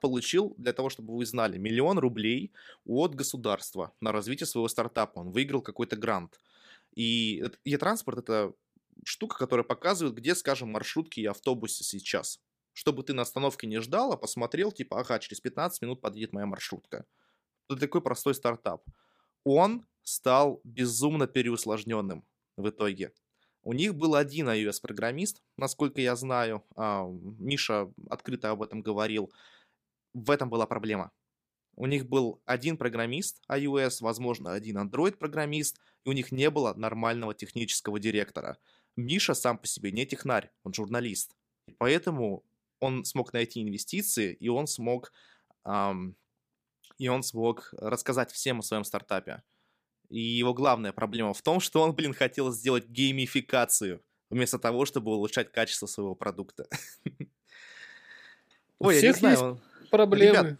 для того, чтобы вы знали, миллион рублей от государства на развитие своего стартапа. Он выиграл какой-то грант. И e-транспорт это штука, которая показывает, где, скажем, маршрутки и автобусы сейчас. Чтобы ты на остановке не ждал, а посмотрел, типа, ага, через 15 минут подъедет моя маршрутка. Это такой простой стартап. Он стал безумно переусложненным в итоге. У них был один iOS-программист, насколько я знаю, Миша открыто об этом говорил. В этом была проблема. У них был один программист, iOS, возможно, один Android-программист, и у них не было нормального технического директора. Миша сам по себе не технарь, он журналист, поэтому он смог найти инвестиции и он смог и он смог рассказать всем о своем стартапе. И его главная проблема в том, что он, блин, хотел сделать геймификацию, вместо того, чтобы улучшать качество своего продукта. У Ой, всех я не знаю. Есть он... проблемы.